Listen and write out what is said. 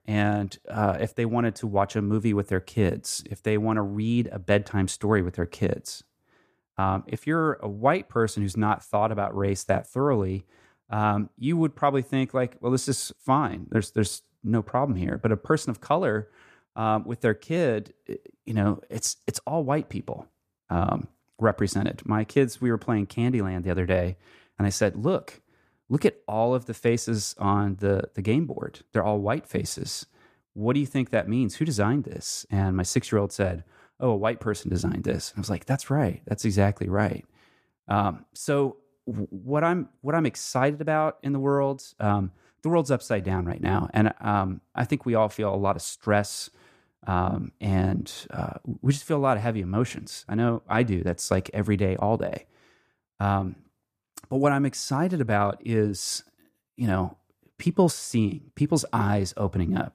and uh, if they wanted to watch a movie with their kids, if they want to read a bedtime story with their kids, um, if you're a white person who's not thought about race that thoroughly, um, you would probably think like, "Well, this is fine. There's there's no problem here." But a person of color um, with their kid, you know, it's it's all white people um, represented. My kids, we were playing Candyland the other day, and I said, "Look." Look at all of the faces on the, the game board. They're all white faces. What do you think that means? Who designed this? And my six year old said, Oh, a white person designed this. And I was like, That's right. That's exactly right. Um, so, what I'm, what I'm excited about in the world, um, the world's upside down right now. And um, I think we all feel a lot of stress um, and uh, we just feel a lot of heavy emotions. I know I do. That's like every day, all day. Um, but what i'm excited about is you know people seeing people's eyes opening up